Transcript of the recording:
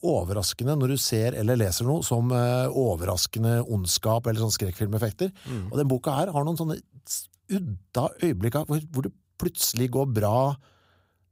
overraskende når du ser eller leser noe, som overraskende ondskap eller sånn skrekkfilmeffekter. Mm. Og denne boka her har noen sånne Uta øyeblikka hvor det plutselig går bra.